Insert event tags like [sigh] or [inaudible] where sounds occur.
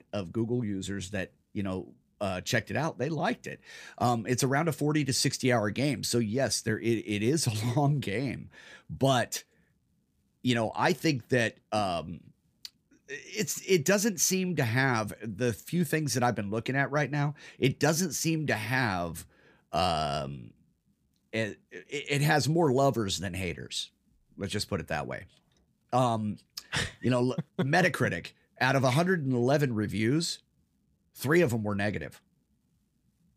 of Google users that you know uh, checked it out. They liked it. Um, it's around a forty to sixty hour game. So yes, there it, it is a long game, but you know I think that. Um, it's. It doesn't seem to have the few things that I've been looking at right now. It doesn't seem to have. Um, it. It has more lovers than haters. Let's just put it that way. Um, you know, [laughs] Metacritic. Out of 111 reviews, three of them were negative.